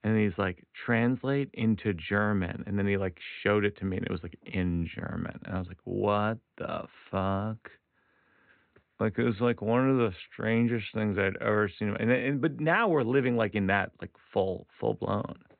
And he's like, "Translate into German." And then he like showed it to me and it was like in German. And I was like, "What the fuck?" like it was like one of the strangest things i'd ever seen and, and but now we're living like in that like full full blown